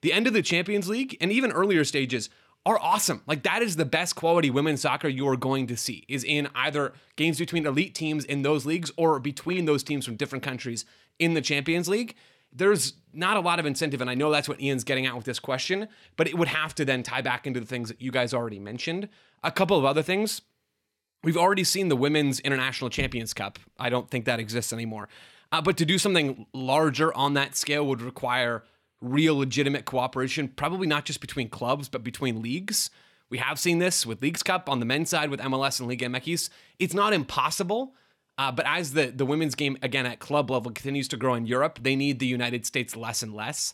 the end of the champions league and even earlier stages are awesome. Like, that is the best quality women's soccer you are going to see is in either games between elite teams in those leagues or between those teams from different countries in the Champions League. There's not a lot of incentive, and I know that's what Ian's getting at with this question, but it would have to then tie back into the things that you guys already mentioned. A couple of other things. We've already seen the Women's International Champions Cup. I don't think that exists anymore. Uh, but to do something larger on that scale would require. Real legitimate cooperation, probably not just between clubs, but between leagues. We have seen this with Leagues Cup on the men's side with MLS and Liga MX. It's not impossible, uh, but as the the women's game again at club level continues to grow in Europe, they need the United States less and less.